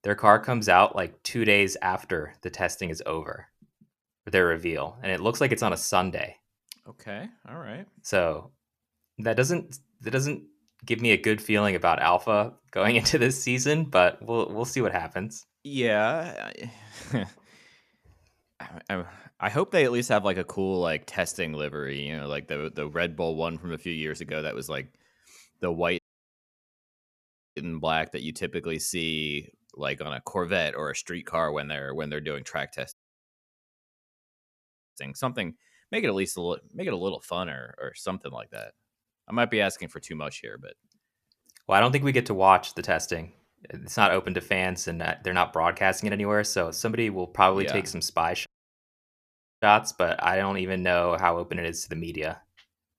Their car comes out like two days after the testing is over, their reveal, and it looks like it's on a Sunday. Okay, all right. So that doesn't that doesn't give me a good feeling about Alpha going into this season, but we'll we'll see what happens. Yeah. I. I hope they at least have like a cool like testing livery, you know, like the the Red Bull one from a few years ago that was like the white and black that you typically see like on a Corvette or a street car when they're when they're doing track testing. Something make it at least a little make it a little funner or, or something like that. I might be asking for too much here, but well, I don't think we get to watch the testing. It's not open to fans and they're not broadcasting it anywhere, so somebody will probably yeah. take some spy shots, but I don't even know how open it is to the media.